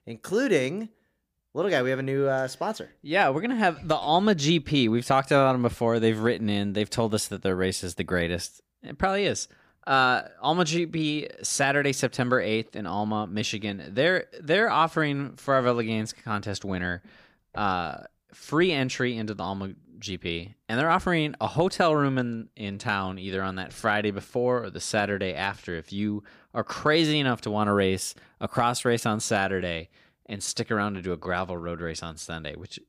including. Little guy, we have a new uh, sponsor. Yeah, we're gonna have the Alma GP. We've talked about them before. They've written in. They've told us that their race is the greatest. It probably is. Uh, Alma GP, Saturday, September eighth in Alma, Michigan. They're they're offering for our Velekans contest winner, uh, free entry into the Alma GP, and they're offering a hotel room in, in town either on that Friday before or the Saturday after. If you are crazy enough to want to race a cross race on Saturday. And stick around to do a gravel road race on Sunday, which,